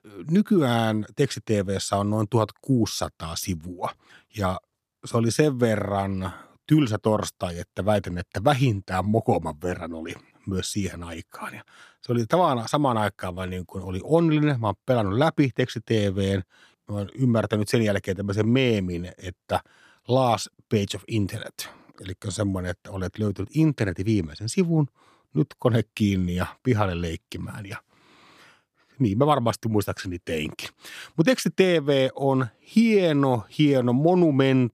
nykyään teksti-TV:ssä on noin 1600 sivua. Ja se oli sen verran tylsä torstai, että väitän, että vähintään mokoman verran oli myös siihen aikaan. Ja se oli tavallaan samaan aikaan vain niin kuin oli onnellinen. Mä oon pelannut läpi tekstitvn. Mä oon ymmärtänyt sen jälkeen tämmöisen meemin, että last page of internet. Eli on semmoinen, että olet löytänyt internetin viimeisen sivun. Nyt kone kiinni ja pihalle leikkimään ja niin mä varmasti muistaakseni teinkin. Mutta teksti TV on hieno, hieno,